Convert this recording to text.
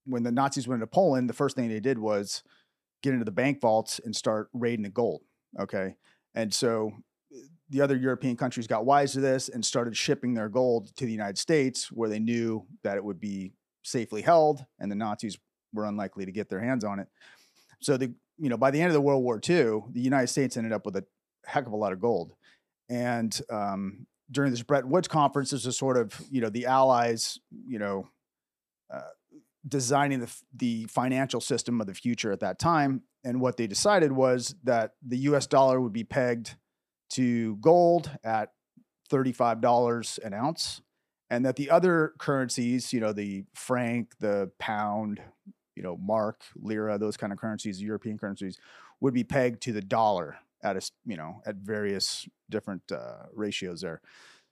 when the Nazis went into Poland, the first thing they did was get into the bank vaults and start raiding the gold okay and so the other european countries got wise to this and started shipping their gold to the united states where they knew that it would be safely held and the nazis were unlikely to get their hands on it so the you know by the end of the world war ii the united states ended up with a heck of a lot of gold and um during this brett woods conference this is sort of you know the allies you know uh designing the the financial system of the future at that time and what they decided was that the U.S. dollar would be pegged to gold at thirty-five dollars an ounce, and that the other currencies, you know, the franc, the pound, you know, mark, lira, those kind of currencies, European currencies, would be pegged to the dollar at a, you know, at various different uh, ratios. There,